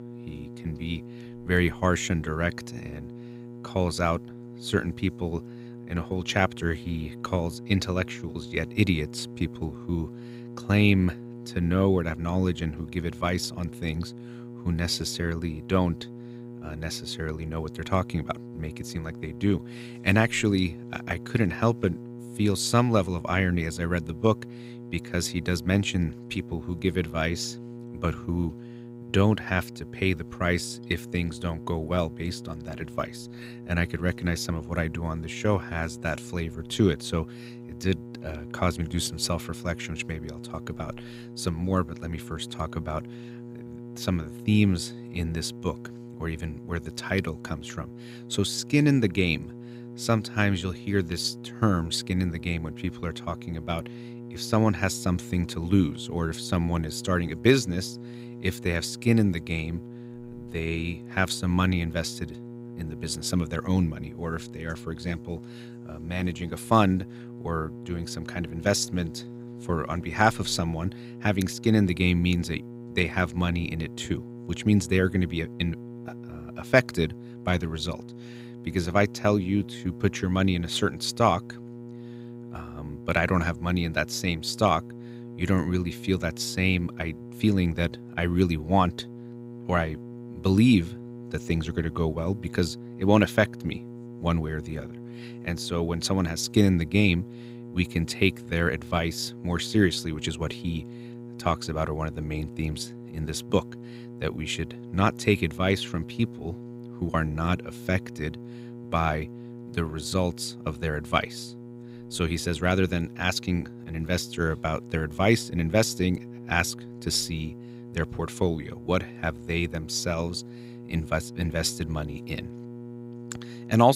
he can be very harsh and direct and calls out. Certain people in a whole chapter he calls intellectuals, yet idiots, people who claim to know or to have knowledge and who give advice on things who necessarily don't uh, necessarily know what they're talking about, make it seem like they do. And actually, I-, I couldn't help but feel some level of irony as I read the book because he does mention people who give advice but who. Don't have to pay the price if things don't go well based on that advice. And I could recognize some of what I do on the show has that flavor to it. So it did uh, cause me to do some self reflection, which maybe I'll talk about some more. But let me first talk about some of the themes in this book or even where the title comes from. So, skin in the game. Sometimes you'll hear this term, skin in the game, when people are talking about if someone has something to lose or if someone is starting a business. If they have skin in the game, they have some money invested in the business, some of their own money, or if they are, for example, uh, managing a fund or doing some kind of investment for on behalf of someone, having skin in the game means that they have money in it too, which means they are going to be in, uh, affected by the result. Because if I tell you to put your money in a certain stock, um, but I don't have money in that same stock. You don't really feel that same feeling that I really want or I believe that things are going to go well because it won't affect me one way or the other. And so, when someone has skin in the game, we can take their advice more seriously, which is what he talks about, or one of the main themes in this book, that we should not take advice from people who are not affected by the results of their advice. So he says, rather than asking an investor about their advice in investing, ask to see their portfolio. What have they themselves invest, invested money in? And